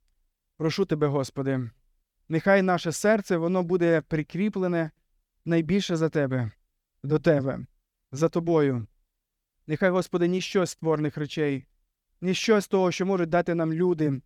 Прошу тебе, Господи, нехай наше серце воно буде прикріплене найбільше за тебе, до тебе, за тобою. Нехай, Господи, ніщо створних речей. Ніщо з того, що можуть дати нам